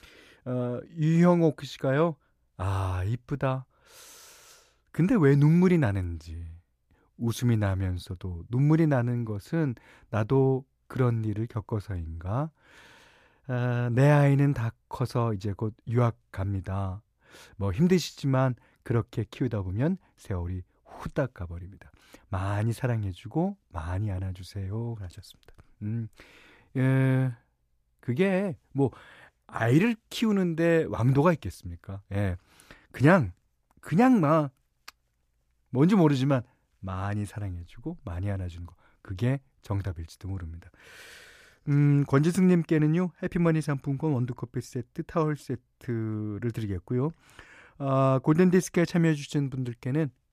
유형옥 씨가요. 아 이쁘다. 근데 왜 눈물이 나는지. 웃음이 나면서도 눈물이 나는 것은 나도 그런 일을 겪어서인가. 아, 내 아이는 다 커서 이제 곧 유학 갑니다. 뭐 힘드시지만 그렇게 키우다 보면 세월이 후딱 가 버립니다. 많이 사랑해주고 많이 안아주세요. 하셨습니다. 음, 예 그게 뭐. 아이를 키우는데 왕도가 있겠습니까? 예. 그냥, 그냥 막, 뭔지 모르지만 많이 사랑해주고 많이 안아주는 거 그게 정답일지도 모릅니다 음, 권지승님께는요 해피머니 상품권 원두커피 세트, 타월 세트를 드리겠고요 아골든디스크에 참여해주신 분들께는